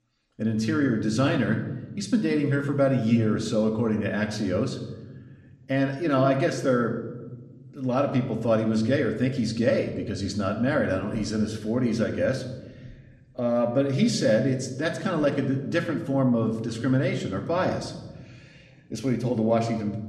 an interior designer he's been dating her for about a year or so according to axios and you know i guess there a lot of people thought he was gay or think he's gay because he's not married i don't he's in his 40s i guess uh, but he said it's that's kind of like a d- different form of discrimination or bias That's what he told the washington